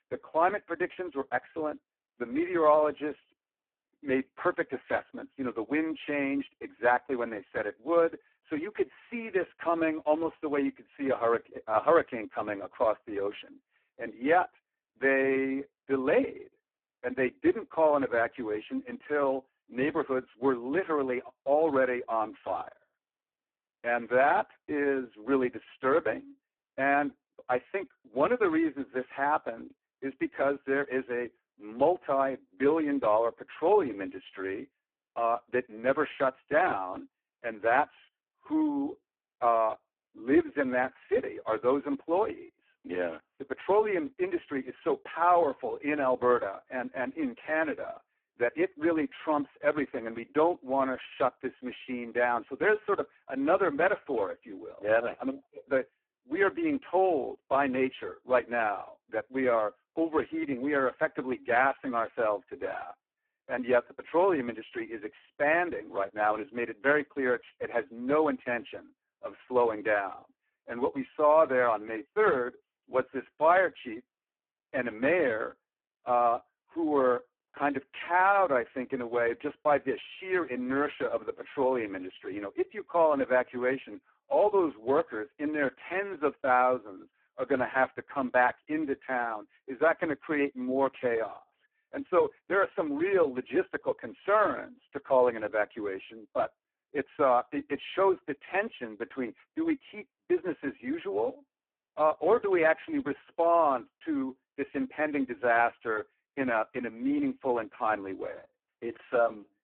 the climate predictions were excellent the meteorologists Made perfect assessments. You know, the wind changed exactly when they said it would. So you could see this coming almost the way you could see a hurricane, a hurricane coming across the ocean. And yet they delayed and they didn't call an evacuation until neighborhoods were literally already on fire. And that is really disturbing. And I think one of the reasons this happened is because there is a Multi billion dollar petroleum industry uh, that never shuts down. And that's who uh, lives in that city are those employees. Yeah. The petroleum industry is so powerful in Alberta and, and in Canada that it really trumps everything. And we don't want to shut this machine down. So there's sort of another metaphor, if you will. Yeah. I mean, the, the, we are being told by nature right now that we are. Overheating, we are effectively gassing ourselves to death. And yet, the petroleum industry is expanding right now and has made it very clear it has no intention of slowing down. And what we saw there on May 3rd was this fire chief and a mayor uh, who were kind of cowed, I think, in a way, just by this sheer inertia of the petroleum industry. You know, if you call an evacuation, all those workers in their tens of thousands are going to have to come back into town is that going to create more chaos and so there are some real logistical concerns to calling an evacuation but it's, uh, it, it shows the tension between do we keep business as usual uh, or do we actually respond to this impending disaster in a, in a meaningful and timely way it's, um,